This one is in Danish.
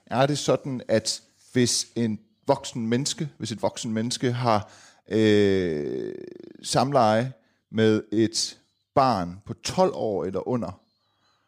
er det sådan, at hvis en voksen menneske, hvis et voksen menneske har øh, samleje med et barn på 12 år eller under,